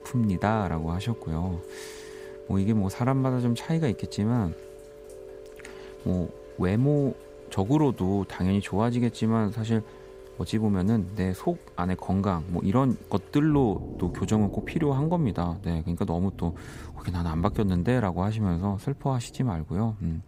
하셨고요 뭐 이게 뭐 사람마다 좀 차이가 있겠지만 뭐 외모적으로도 당연히 좋아지겠지만 사실 어찌 보면은 내속 안의 건강 뭐 이런 것들로또 교정은 꼭 필요한 겁니다 네 그러니까 너무 또난안 어, 바뀌었는데라고 하시면서 슬퍼하시지 말고요